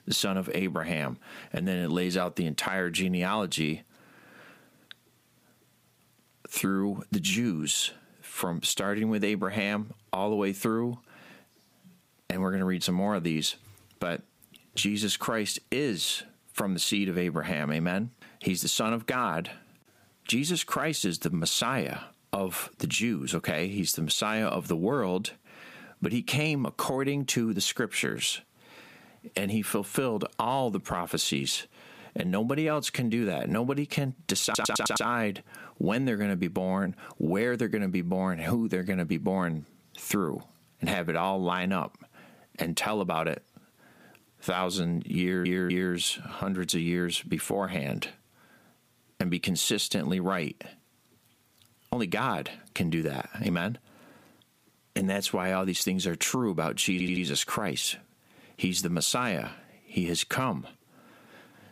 the son of Abraham. And then it lays out the entire genealogy through the Jews, from starting with Abraham all the way through. And we're going to read some more of these. But Jesus Christ is from the seed of Abraham, amen? He's the son of God. Jesus Christ is the Messiah of the Jews, okay? He's the Messiah of the world, but he came according to the scriptures and he fulfilled all the prophecies and nobody else can do that nobody can decide when they're going to be born where they're going to be born who they're going to be born through and have it all line up and tell about it a thousand years hundreds of years beforehand and be consistently right only god can do that amen and that's why all these things are true about Jesus Christ he's the messiah he has come